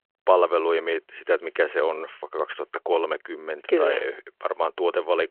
palveluun ja sitä, että mikä se on vaikka 2030 Kyllä. tai varmaan